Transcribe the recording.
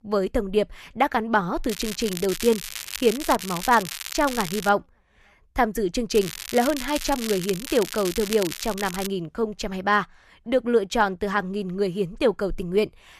với thông điệp đã gắn bó từ chương trình đầu tiên, hiến giọt máu vàng trao ngàn hy vọng. Tham dự chương trình là hơn 200 người hiến tiểu cầu tiêu biểu trong năm 2023, được lựa chọn từ hàng nghìn người hiến tiểu cầu tình nguyện,